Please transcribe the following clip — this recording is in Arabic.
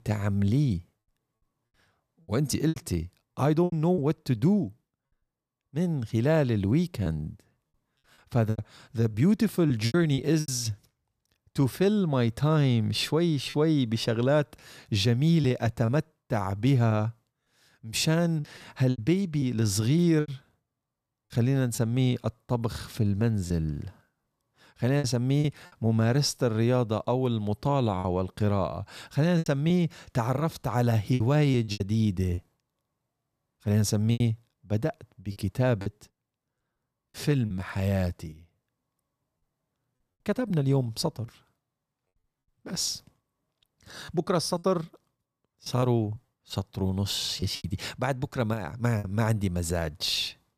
تعمليه وانت قلتي I don't know what to do من خلال الويكند فذا the beautiful journey is to fill my time شوي شوي بشغلات جميله اتمتع بها مشان هالبيبي الصغير خلينا نسميه الطبخ في المنزل خلينا نسميه ممارسة الرياضة أو المطالعة والقراءة، خلينا نسميه تعرفت على هواية جديدة. خلينا نسميه بدأت بكتابة فيلم حياتي. كتبنا اليوم سطر بس. بس بكرة السطر صاروا سطر ونص يا سيدي، بعد بكرة ما ما ما عندي مزاج.